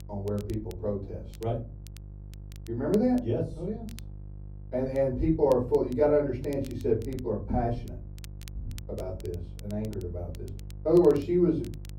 on where people protest. Right. You remember that? Yes. Oh, yes. And And people are full, you got to understand, she said people are passionate about this and angered about this. In other words, she was.